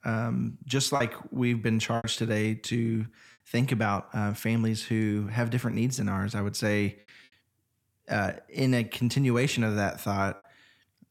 um just like we've been charged today to think about uh, families who have different needs than ours i would say uh, in a continuation of that thought